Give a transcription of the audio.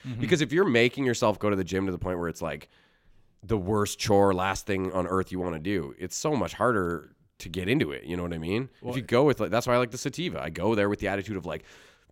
Because if you're making yourself go to the gym to the point where it's like the worst chore, last thing on earth you want to do, it's so much harder to get into it, you know what i mean? Well, if you go with like, that's why i like the sativa. I go there with the attitude of like